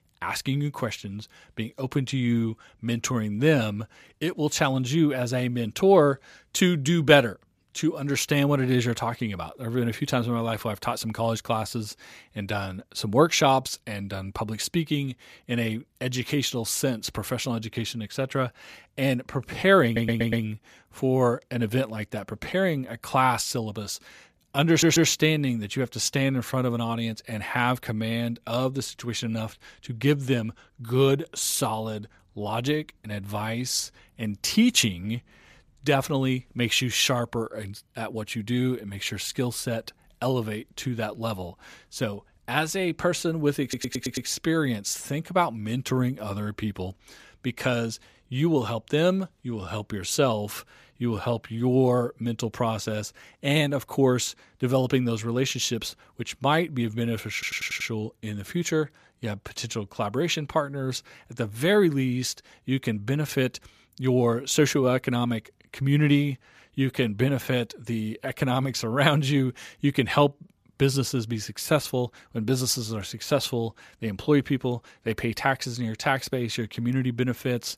asking you questions being open to you mentoring them it will challenge you as a mentor to do better to understand what it is you're talking about i've been a few times in my life where i've taught some college classes and done some workshops and done public speaking in a educational sense professional education etc and preparing for an event like that preparing a class syllabus Understanding that you have to stand in front of an audience and have command of the situation enough to give them good, solid logic and advice and teaching definitely makes you sharper at what you do. It makes your skill set elevate to that level. So, as a person with experience, think about mentoring other people because you will help them, you will help yourself. You will help your mental process. And of course, developing those relationships, which might be beneficial in the future. You have potential collaboration partners. At the very least, you can benefit your socioeconomic community. You can benefit the economics around you. You can help businesses be successful when businesses are successful they employ people they pay taxes in your tax base your community benefits